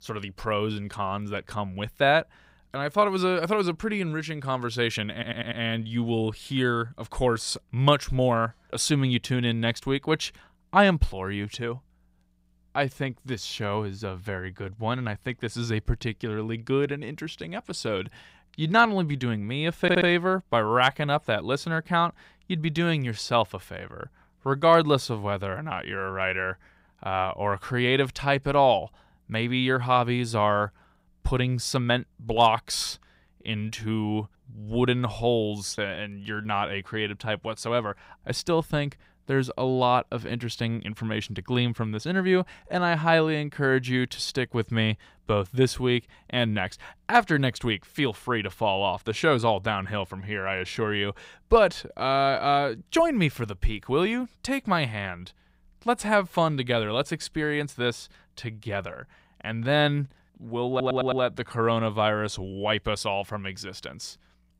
sort of the pros and cons that come with that. And I thought, it was a, I thought it was a pretty enriching conversation, and you will hear, of course, much more, assuming you tune in next week, which I implore you to. I think this show is a very good one, and I think this is a particularly good and interesting episode. You'd not only be doing me a favor by racking up that listener count, you'd be doing yourself a favor, regardless of whether or not you're a writer uh, or a creative type at all. Maybe your hobbies are putting cement blocks into wooden holes and you're not a creative type whatsoever. I still think there's a lot of interesting information to glean from this interview, and I highly encourage you to stick with me both this week and next. After next week, feel free to fall off. The show's all downhill from here, I assure you. but uh, uh, join me for the peak, will you? Take my hand. Let's have fun together. Let's experience this together and then we'll let the coronavirus wipe us all from existence